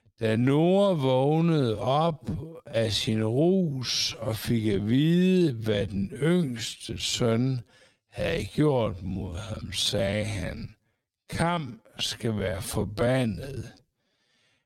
Da Nora vågnede op af sin rus og fik at vide, hvad den yngste søn havde gjort mod ham, sagde han, Kam skal være forbandet.